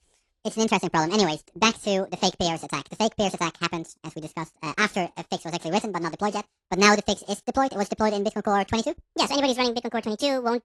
it's an interesting problem anyways back to the fake peers attack the fake peers attack happened as we discussed uh, after a fix was actually written but not deployed yet but now the fix is deployed it was deployed in bitcoin core 22 yeah so anybody who's running bitcoin core 22 won't